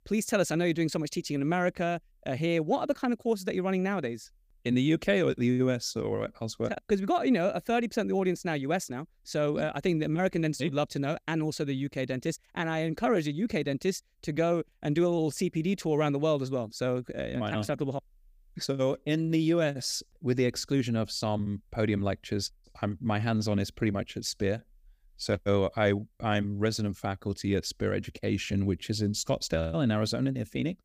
Please tell us I know you're doing so much teaching in America uh, here. What are the kind of courses that you're running nowadays? In the UK or the US or elsewhere? Because we've got, you know, a 30% of the audience now, US now. So uh, I think the American dentist yeah. would love to know and also the UK dentist. And I encourage a UK dentist to go and do a little CPD tour around the world as well. So uh, not? Not little... So in the US, with the exclusion of some podium lectures, I'm, my hands on is pretty much at Spear. So I, I'm resident faculty at Spear Education, which is in Scottsdale in Arizona near Phoenix.